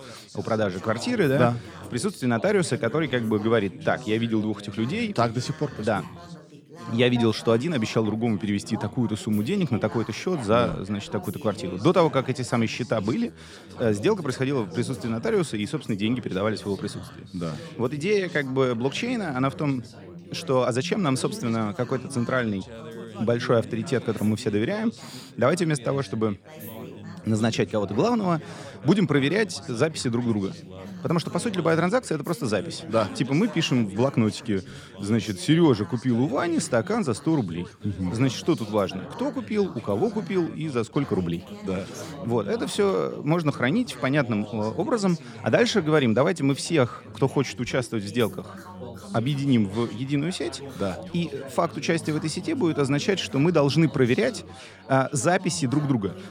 о продаже квартиры, да, да. в присутствии нотариуса, который как бы говорит, так, я видел двух этих людей. Так до сих пор происходит? Да. Я видел, что один обещал другому перевести такую-то сумму денег на такой-то счет за, да. значит, такую-то квартиру. До того, как эти самые счета были, сделка происходила в присутствии нотариуса и, собственно, деньги передавались в его присутствии. Да. Вот идея как бы блокчейна, она в том, что а зачем нам, собственно, какой-то центральный большой авторитет, которому мы все доверяем? Давайте вместо того, чтобы назначать кого-то главного, будем проверять записи друг друга. Потому что, по сути, любая транзакция ⁇ это просто запись. Да. Типа, мы пишем в блокнотике, значит, Сережа купил у Вани стакан за 100 рублей. Угу. Значит, что тут важно? Кто купил, у кого купил и за сколько рублей? Да. Вот, это все можно хранить в понятным э, образом. А дальше говорим, давайте мы всех, кто хочет участвовать в сделках, объединим в единую сеть. Да. И факт участия в этой сети будет означать, что мы должны проверять э, записи друг друга.